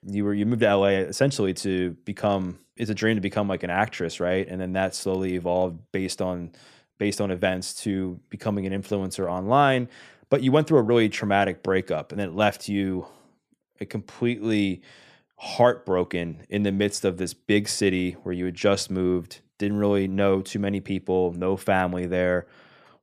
were you moved to la essentially to become it's a dream to become like an actress right and then that slowly evolved based on based on events to becoming an influencer online but you went through a really traumatic breakup and it left you a completely heartbroken in the midst of this big city where you had just moved didn't really know too many people, no family there.